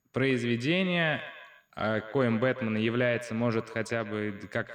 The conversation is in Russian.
произведение, а коим Бэтмен является, может, хотя бы, как